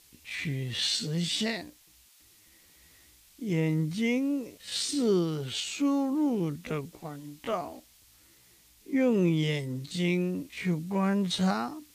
去实现。眼睛是输入的管道。用眼睛去观察，